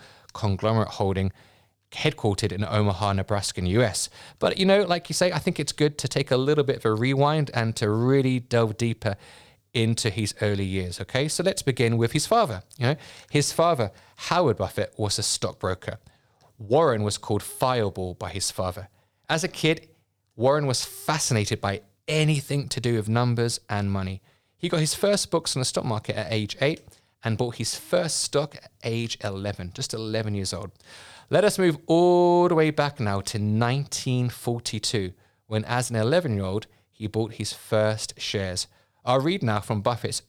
conglomerate holding, headquartered in Omaha, Nebraska and US. But you know, like you say, I think it's good to take a little bit of a rewind and to really delve deeper into his early years. Okay, so let's begin with his father. You know, his father, Howard Buffett, was a stockbroker. Warren was called Fireball by his father. As a kid, Warren was fascinated by anything to do with numbers and money. He got his first books on the stock market at age eight and bought his first stock at age 11, just 11 years old. Let us move all the way back now to 1942, when as an 11 year old, he bought his first shares. I'll read now from Buffett's